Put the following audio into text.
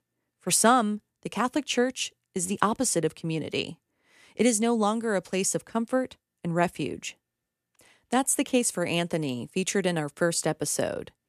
For some, the Catholic Church is the opposite of community. It is no longer a place of comfort and refuge. That's the case for Anthony, featured in our first episode.